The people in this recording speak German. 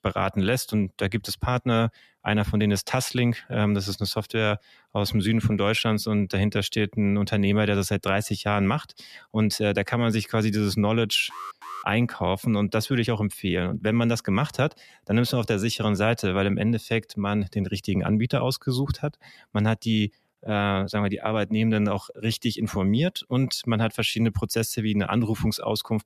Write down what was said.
beraten lässt. Und da gibt es Partner. Einer von denen ist Tuslink. Ähm, das ist eine Software aus dem Süden von Deutschlands und dahinter steht ein Unternehmer, der das seit 30 Jahren macht. Und äh, da kann man sich quasi dieses Knowledge Einkaufen und das würde ich auch empfehlen. Und wenn man das gemacht hat, dann ist man auf der sicheren Seite, weil im Endeffekt man den richtigen Anbieter ausgesucht hat. Man hat die, äh, sagen wir, die Arbeitnehmenden auch richtig informiert und man hat verschiedene Prozesse wie eine